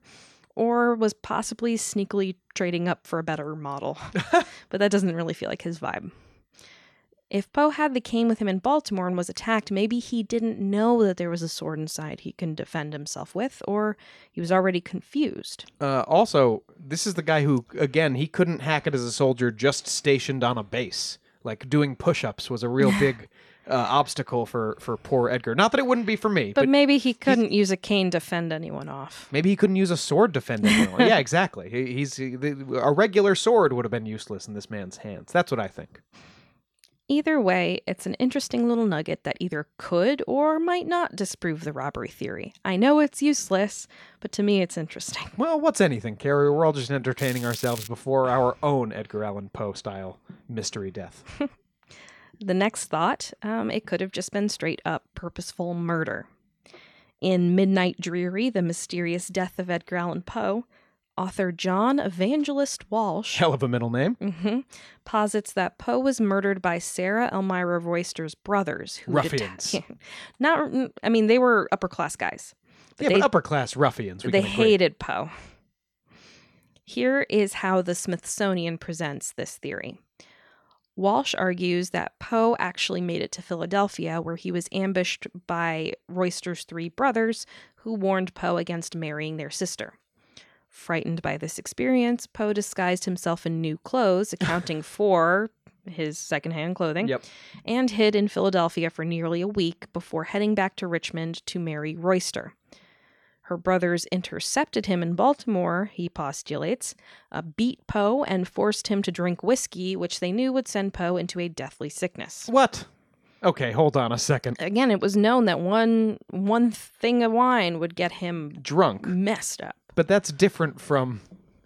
or was possibly sneakily trading up for a better model. but that doesn't really feel like his vibe. If Poe had the cane with him in Baltimore and was attacked, maybe he didn't know that there was a sword inside he can defend himself with, or he was already confused. Uh, also, this is the guy who, again, he couldn't hack it as a soldier just stationed on a base. Like doing push-ups was a real big uh, obstacle for, for poor Edgar. Not that it wouldn't be for me. But, but maybe he couldn't he's... use a cane to fend anyone off. Maybe he couldn't use a sword to fend anyone. yeah, exactly. He, he's he, the, a regular sword would have been useless in this man's hands. That's what I think. Either way, it's an interesting little nugget that either could or might not disprove the robbery theory. I know it's useless, but to me it's interesting. Well, what's anything, Carrie? We're all just entertaining ourselves before our own Edgar Allan Poe style mystery death. the next thought um, it could have just been straight up purposeful murder. In Midnight Dreary, the mysterious death of Edgar Allan Poe. Author John Evangelist Walsh, Hell of a middle name, mm-hmm, posits that Poe was murdered by Sarah Elmira Royster's brothers, who ruffians. Did, not, I mean, they were upper class guys. But yeah, they but upper class ruffians. We they can agree. hated Poe. Here is how the Smithsonian presents this theory: Walsh argues that Poe actually made it to Philadelphia, where he was ambushed by Royster's three brothers, who warned Poe against marrying their sister. Frightened by this experience, Poe disguised himself in new clothes, accounting for his secondhand clothing, yep. and hid in Philadelphia for nearly a week before heading back to Richmond to marry Royster. Her brothers intercepted him in Baltimore. He postulates uh, beat Poe and forced him to drink whiskey, which they knew would send Poe into a deathly sickness. What? Okay, hold on a second. Again, it was known that one one thing of wine would get him drunk, messed up. But that's different from